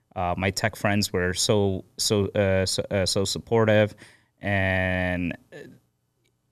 uh, my tech friends were so so uh, so, uh, so supportive, and